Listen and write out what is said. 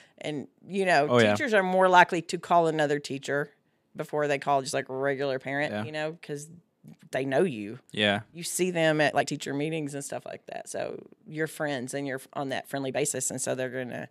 And, you know, oh, teachers yeah. are more likely to call another teacher before they call just like a regular parent, yeah. you know, because they know you. Yeah. You see them at like teacher meetings and stuff like that. So you're friends and you're on that friendly basis. And so they're going to,